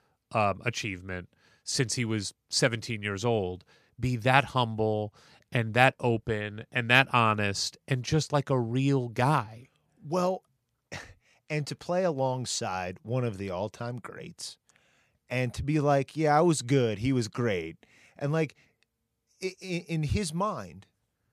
um, achievement since he was 17 years old? Be that humble and that open and that honest and just like a real guy. Well, and to play alongside one of the all time greats and to be like, yeah, I was good. He was great. And like in his mind,